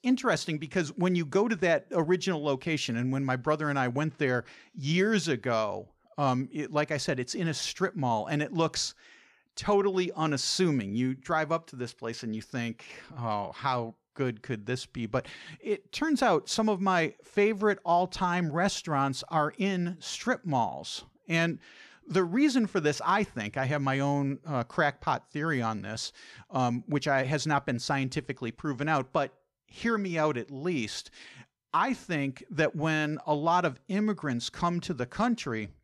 interesting because when you go to that original location, and when my brother and I went there years ago, um, it, like I said, it's in a strip mall and it looks totally unassuming. You drive up to this place and you think, oh, how good could this be? But it turns out some of my favorite all time restaurants are in strip malls. And the reason for this, I think, I have my own uh, crackpot theory on this, um, which I, has not been scientifically proven out, but hear me out at least. I think that when a lot of immigrants come to the country,